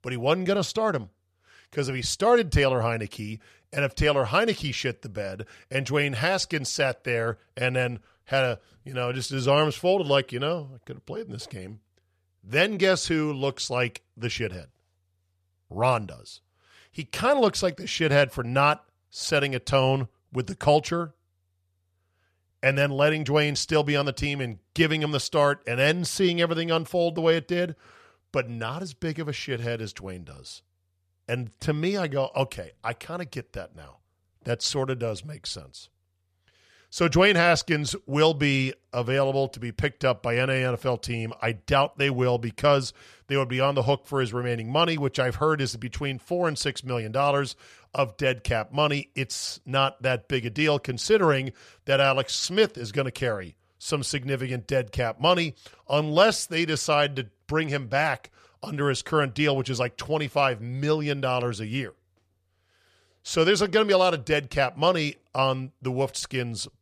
But he wasn't going to start him because if he started Taylor Heineke and if Taylor Heineke shit the bed and Dwayne Haskins sat there and then. Had a, you know, just his arms folded, like, you know, I could have played in this game. Then guess who looks like the shithead? Ron does. He kind of looks like the shithead for not setting a tone with the culture and then letting Dwayne still be on the team and giving him the start and then seeing everything unfold the way it did, but not as big of a shithead as Dwayne does. And to me, I go, okay, I kind of get that now. That sort of does make sense. So Dwayne Haskins will be available to be picked up by NA NFL team. I doubt they will because they would be on the hook for his remaining money, which I've heard is between four and six million dollars of dead cap money. It's not that big a deal considering that Alex Smith is gonna carry some significant dead cap money unless they decide to bring him back under his current deal, which is like twenty five million dollars a year. So, there's going to be a lot of dead cap money on the Wolfskins